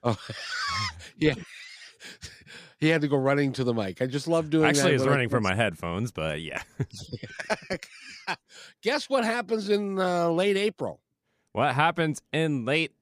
Oh. yeah. He had to go running to the mic. I just love doing. Actually, that. Actually, he's running was... for my headphones, but yeah. Guess what happens in uh, late April? What happens in late